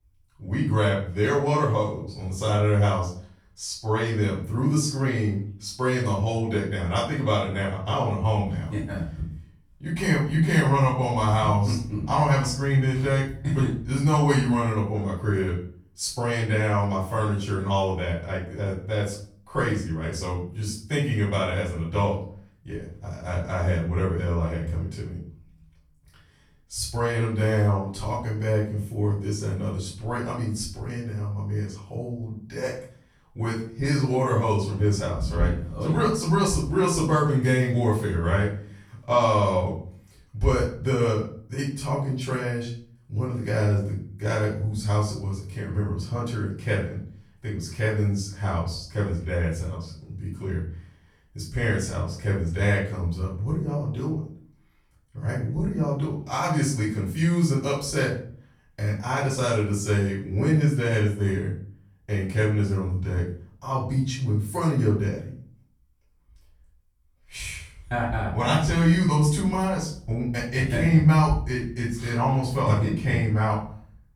we grab their water hose on the side of their house spray them through the screen spraying the whole deck down I think about it now I own a home now yeah. you can't you can't run up on my house I don't have a screen in deck but there's no way you're running up on my crib spraying down my furniture and all of that like uh, that's crazy right so just thinking about it as an adult yeah i I, I had whatever l I had coming to me spraying them down talking back and forth this that, and another spray i mean spraying down my man's whole deck with his water hose from his house right oh yeah. oh so real, yeah. some real, real suburban gang warfare right uh, but the they talking trash one of the guys the guy whose house it was i can't remember it was hunter and kevin i think it was kevin's house kevin's dad's house let me be clear his parents house kevin's dad comes up what are you all doing Right? What are y'all doing? Obviously confused and upset, and I decided to say, "When his dad is there, and Kevin is there on the deck, I'll beat you in front of your daddy." when I tell you those two minds, it came out. It it's it almost felt like it came out,